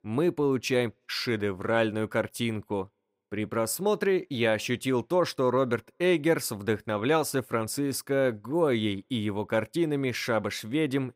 мы получаем шедевральную картинку. При просмотре я ощутил то, что Роберт Эггерс вдохновлялся Франциско Гойей и его картинами «Шабаш ведем